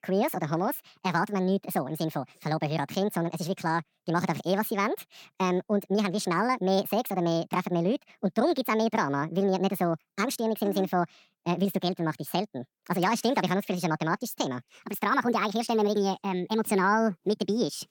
queers oder homos erwartet man nicht so im Sinne von verloben, heirat, Kind, sondern es ist wie klar, die machen einfach eh was sie wollen. Ähm, und wir haben wie schneller mehr Sex oder mehr, treffen mehr Leute. Und darum gibt es auch mehr Drama, weil wir nicht so angstirnig sind im Sinne von, äh, willst du Geld, dann mach dich selten. Also, ja, es stimmt, aber ich habe das Gefühl, es ist ein mathematisches Thema. Aber das Drama kommt ja eigentlich herstellen, wenn man irgendwie ähm, emotional mit dabei ist.